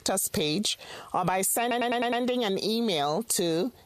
us page or by sending an email to